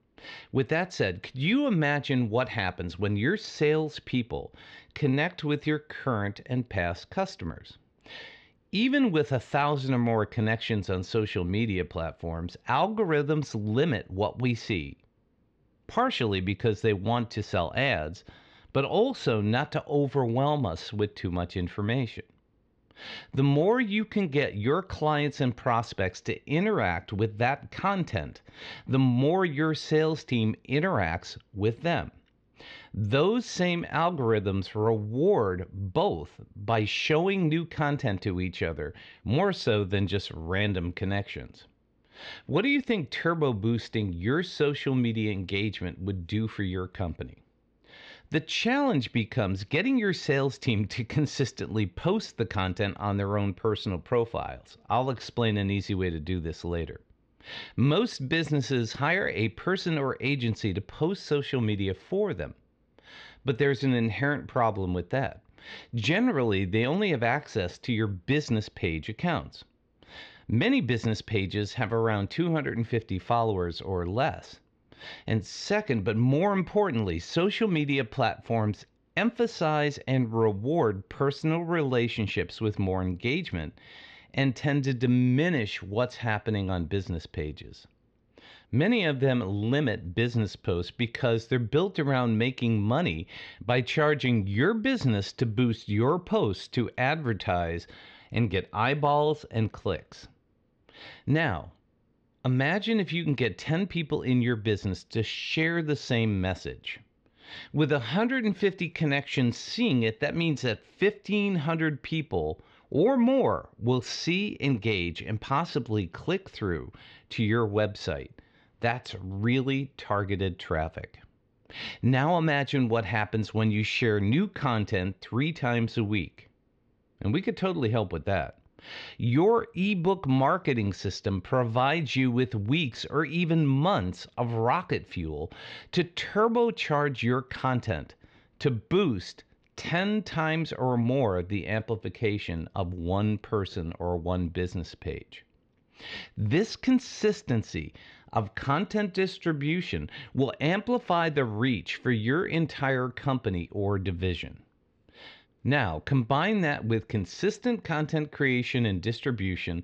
With that said, could you imagine what happens when your salespeople connect with your current and past customers? Even with a thousand or more connections on social media platforms, algorithms limit what we see, partially because they want to sell ads, but also not to overwhelm us with too much information. The more you can get your clients and prospects to interact with that content, the more your sales team interacts with them. Those same algorithms reward both by showing new content to each other more so than just random connections. What do you think turbo boosting your social media engagement would do for your company? The challenge becomes getting your sales team to consistently post the content on their own personal profiles. I'll explain an easy way to do this later. Most businesses hire a person or agency to post social media for them. But there's an inherent problem with that. Generally, they only have access to your business page accounts. Many business pages have around 250 followers or less. And second, but more importantly, social media platforms emphasize and reward personal relationships with more engagement and tend to diminish what's happening on business pages. Many of them limit business posts because they're built around making money by charging your business to boost your posts to advertise and get eyeballs and clicks. Now, Imagine if you can get 10 people in your business to share the same message. With 150 connections seeing it, that means that 1,500 people or more will see, engage, and possibly click through to your website. That's really targeted traffic. Now imagine what happens when you share new content three times a week. And we could totally help with that. Your ebook marketing system provides you with weeks or even months of rocket fuel to turbocharge your content to boost 10 times or more the amplification of one person or one business page. This consistency of content distribution will amplify the reach for your entire company or division. Now, combine that with consistent content creation and distribution